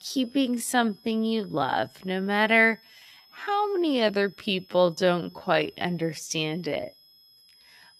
keeping something you love, no matter how many other people don't quite understand it.